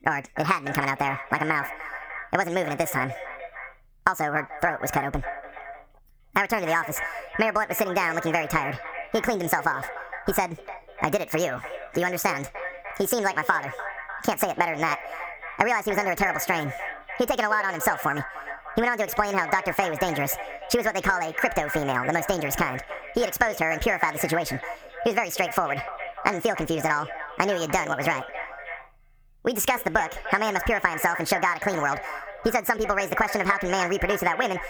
or it had been coming out there, like a mouth. It wasn't moving at this time. Also, her throat was cut open. I returned to the office. Mayor Blunt was sitting down, looking very tired. He had cleaned himself off. He said, I did it for you. Do you understand? He seemed like my father. I can't say it better than that. I realized he was under a terrible strain. He had taken a lot on himself for me. He went on to explain how doctor Fay was dangerous. She was what they call a crypto female, the most dangerous kind. He had exposed her and purified the situation. He was very straightforward. I didn't feel confused at all. I knew he had done what was right. We discussed the book: how man must purify himself and show God a clean world. He said some people raise the question of how can man reproduce without women,